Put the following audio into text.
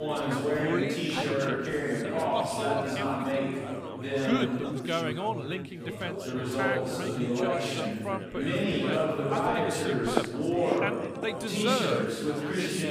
was how brilliant Kovacic was. He was the heart of everything good that was going on, linking defence and attack, making charges up front, putting. You know, I thought he was superb, and they deserve this